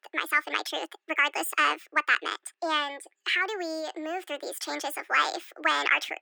myself and my truth regardless of what that meant. And how do we move through these changes of life when our tr-